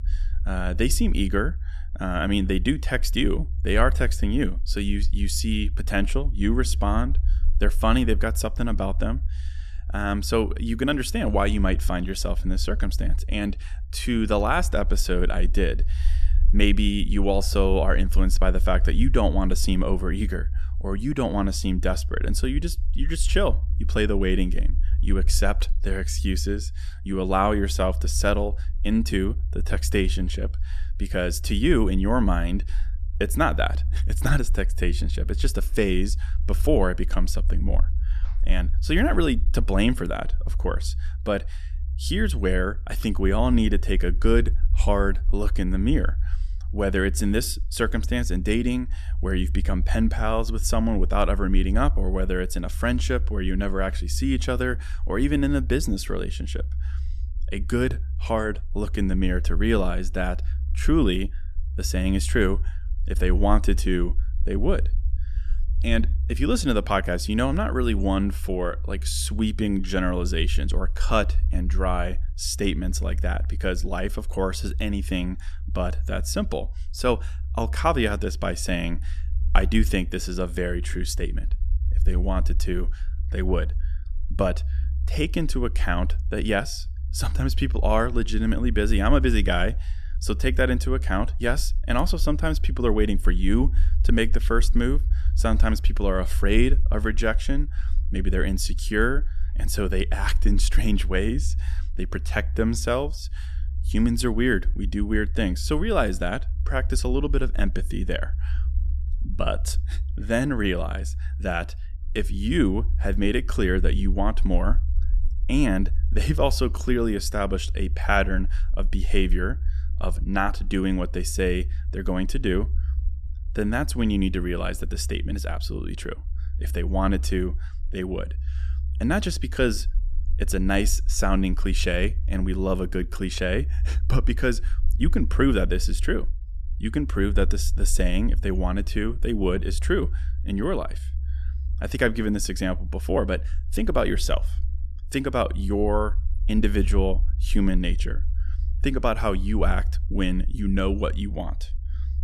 uh, they seem eager. Uh, I mean, they do text you, they are texting you, so you you see potential, you respond, they're funny, they've got something about them. Um, so you can understand why you might find yourself in this circumstance and to the last episode I did. Maybe you also are influenced by the fact that you don't want to seem overeager or you don't want to seem desperate. And so you just you just chill. You play the waiting game. you accept their excuses. You allow yourself to settle into the textationship because to you, in your mind, it's not that. It's not as textationship. It's just a phase before it becomes something more. And so you're not really to blame for that, of course. But here's where I think we all need to take a good, hard look in the mirror. Whether it's in this circumstance in dating where you've become pen pals with someone without ever meeting up, or whether it's in a friendship where you never actually see each other, or even in a business relationship, a good, hard look in the mirror to realize that truly the saying is true if they wanted to, they would. And if you listen to the podcast, you know I'm not really one for like sweeping generalizations or cut and dry statements like that, because life, of course, is anything but that simple. So I'll caveat this by saying I do think this is a very true statement. If they wanted to, they would. But take into account that, yes, sometimes people are legitimately busy. I'm a busy guy. So, take that into account. Yes. And also, sometimes people are waiting for you to make the first move. Sometimes people are afraid of rejection. Maybe they're insecure and so they act in strange ways. They protect themselves. Humans are weird. We do weird things. So, realize that. Practice a little bit of empathy there. But then realize that if you have made it clear that you want more and they've also clearly established a pattern of behavior, of not doing what they say they're going to do, then that's when you need to realize that the statement is absolutely true. If they wanted to, they would. And not just because it's a nice sounding cliche and we love a good cliche, but because you can prove that this is true. You can prove that this, the saying, if they wanted to, they would, is true in your life. I think I've given this example before, but think about yourself. Think about your individual human nature think about how you act when you know what you want